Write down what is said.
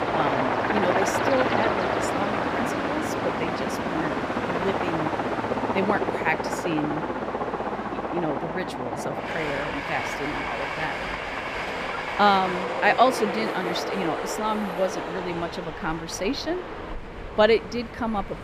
um, you know they still had like Islamic principles, but they just weren't living, they weren't practicing, you know, the rituals of prayer and fasting and all of that. Um, I also didn't understand, you know, Islam wasn't really much of a conversation. But it did come up a